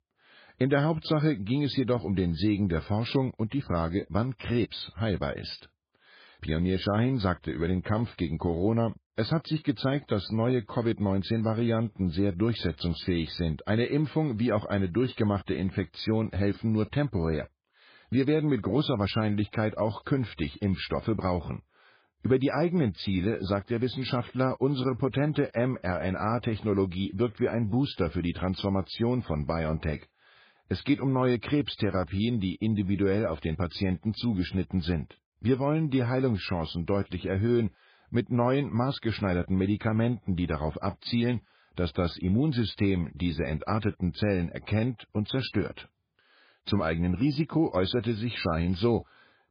In der Hauptsache ging es jedoch um den Segen der Forschung und die Frage, wann Krebs heilbar ist. Pionier Shahin sagte über den Kampf gegen Corona, es hat sich gezeigt, dass neue Covid-19-Varianten sehr durchsetzungsfähig sind. Eine Impfung wie auch eine durchgemachte Infektion helfen nur temporär. Wir werden mit großer Wahrscheinlichkeit auch künftig Impfstoffe brauchen. Über die eigenen Ziele sagt der Wissenschaftler, unsere potente mRNA-Technologie wirkt wie ein Booster für die Transformation von BioNTech. Es geht um neue Krebstherapien, die individuell auf den Patienten zugeschnitten sind. Wir wollen die Heilungschancen deutlich erhöhen, mit neuen maßgeschneiderten Medikamenten, die darauf abzielen, dass das Immunsystem diese entarteten Zellen erkennt und zerstört. Zum eigenen Risiko äußerte sich Shahin so.